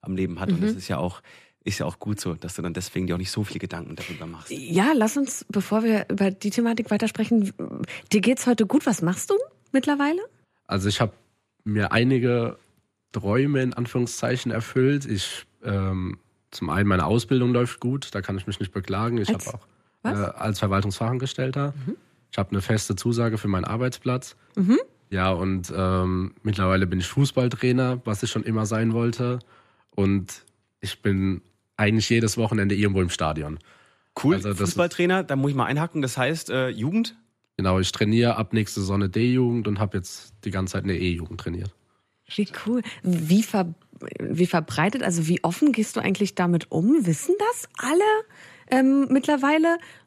am Leben hat mhm. und das ist ja auch ist ja auch gut so, dass du dann deswegen dir auch nicht so viele Gedanken darüber machst. Ja, lass uns, bevor wir über die Thematik weitersprechen, sprechen, dir geht's heute gut. Was machst du mittlerweile? Also ich habe mir einige Träume in Anführungszeichen erfüllt. Ich ähm, zum einen meine Ausbildung läuft gut, da kann ich mich nicht beklagen. Ich habe auch äh, als Verwaltungsfachangestellter. Mhm. Ich habe eine feste Zusage für meinen Arbeitsplatz. Mhm. Ja und ähm, mittlerweile bin ich Fußballtrainer, was ich schon immer sein wollte. Und ich bin eigentlich jedes Wochenende irgendwo im Stadion. Cool, also Fußballtrainer. Ist, da muss ich mal einhacken. Das heißt äh, Jugend. Genau. Ich trainiere ab nächste Sonne D-Jugend und habe jetzt die ganze Zeit in der E-Jugend trainiert. Wie cool. Wie, ver- wie verbreitet, also wie offen gehst du eigentlich damit um? Wissen das alle ähm, mittlerweile?